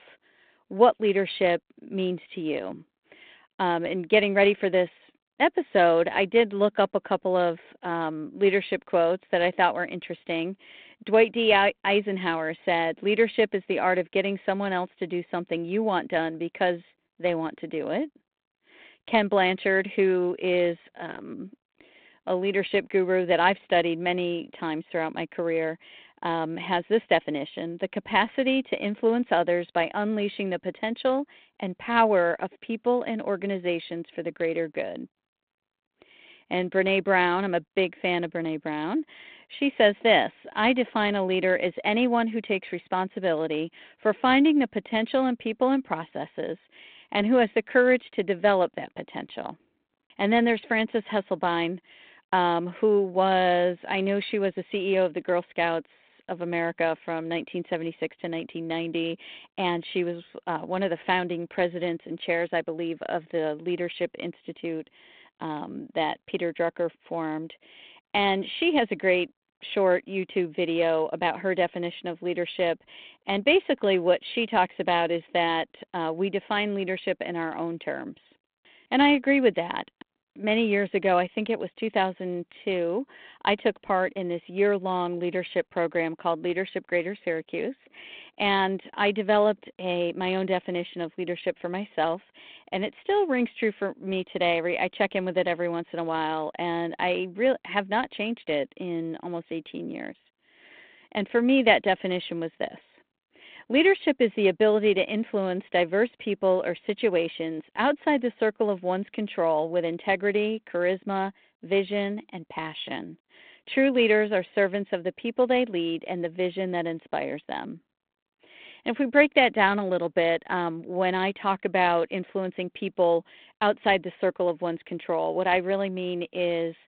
what leadership means to you um, and getting ready for this episode i did look up a couple of um, leadership quotes that i thought were interesting dwight d eisenhower said leadership is the art of getting someone else to do something you want done because they want to do it ken blanchard who is um, a leadership guru that I've studied many times throughout my career um, has this definition the capacity to influence others by unleashing the potential and power of people and organizations for the greater good. And Brene Brown, I'm a big fan of Brene Brown, she says this I define a leader as anyone who takes responsibility for finding the potential in people and processes and who has the courage to develop that potential. And then there's Frances Hesselbein. Um, who was, I know she was the CEO of the Girl Scouts of America from 1976 to 1990. And she was uh, one of the founding presidents and chairs, I believe, of the Leadership Institute um, that Peter Drucker formed. And she has a great short YouTube video about her definition of leadership. And basically, what she talks about is that uh, we define leadership in our own terms. And I agree with that. Many years ago, I think it was 2002, I took part in this year-long leadership program called Leadership Greater Syracuse, and I developed a my own definition of leadership for myself, and it still rings true for me today. I check in with it every once in a while, and I really have not changed it in almost 18 years. And for me that definition was this. Leadership is the ability to influence diverse people or situations outside the circle of one's control with integrity, charisma, vision, and passion. True leaders are servants of the people they lead and the vision that inspires them. And if we break that down a little bit, um, when I talk about influencing people outside the circle of one's control, what I really mean is.